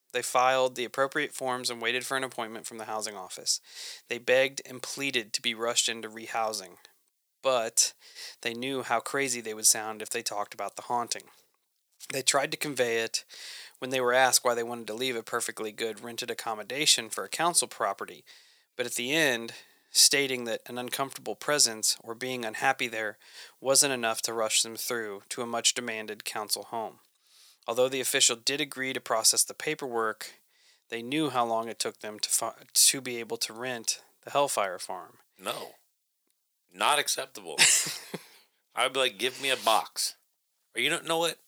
They filed the appropriate forms and waited for an appointment from the housing office. They begged and pleaded to be rushed into rehousing, but they knew how crazy they would sound if they talked about the haunting. They tried to convey it when they were asked why they wanted to leave a perfectly good rented accommodation for a council property. But at the end, stating that an uncomfortable presence or being unhappy there wasn't enough to rush them through to a much demanded council home, although the official did agree to process the paperwork, they knew how long it took them to to be able to rent the Hellfire Farm. No, not acceptable. I'd be like, give me a box. Or you don't know what?